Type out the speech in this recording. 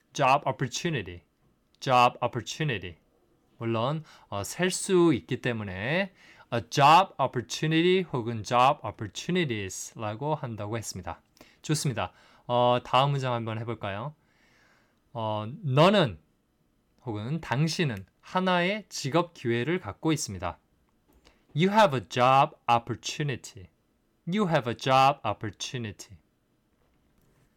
Job opportunity, job opportunity. 물론 어, 셀수 있기 때문에. A job opportunity 혹은 job opportunities 라고 한다고 했습니다. 좋습니다. 어, 다음 문장 한번 해볼까요? 어, 너는 혹은 당신은 하나의 직업 기회를 갖고 있습니다. You have a job opportunity. You have a job opportunity.